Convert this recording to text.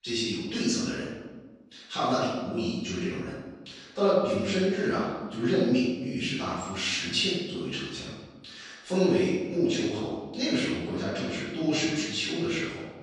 这些有对策的人。汉武大帝无疑就是这种人。到了丙申日啊，就任命御史大夫石庆作为丞相，封为木丘侯。那个时候国家正是多事之秋的时候